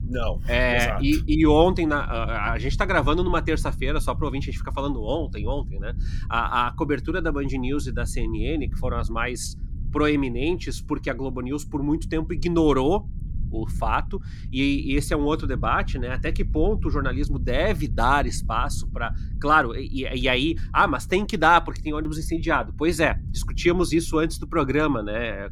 Não. É, exato. E, e ontem, na, a, a gente está gravando numa terça-feira, só para ouvir, a gente fica falando ontem, ontem, né? A, a cobertura da Band News e da CNN, que foram as mais proeminentes, porque a Globo News por muito tempo ignorou o fato, e, e esse é um outro debate, né? Até que ponto o jornalismo deve dar espaço para. Claro, e, e aí. Ah, mas tem que dar, porque tem ônibus incendiado. Pois é, discutimos isso antes do programa, né?